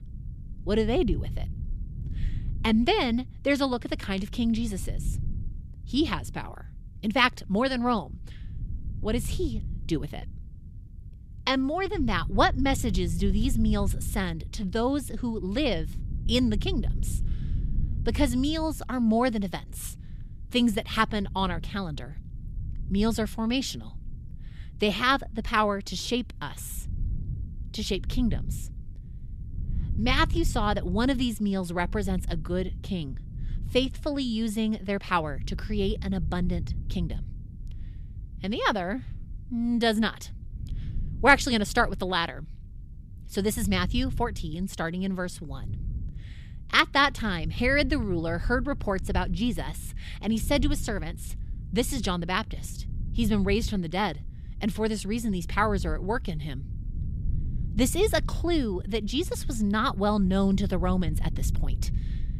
what do they do with it and then there's a look at the kind of king jesus is he has power in fact more than rome what does he do with it and more than that, what messages do these meals send to those who live in the kingdoms? Because meals are more than events, things that happen on our calendar. Meals are formational, they have the power to shape us, to shape kingdoms. Matthew saw that one of these meals represents a good king, faithfully using their power to create an abundant kingdom, and the other does not. We're actually going to start with the latter. So this is Matthew 14 starting in verse 1. At that time, Herod the ruler heard reports about Jesus, and he said to his servants, "This is John the Baptist. He's been raised from the dead, and for this reason these powers are at work in him." This is a clue that Jesus was not well known to the Romans at this point.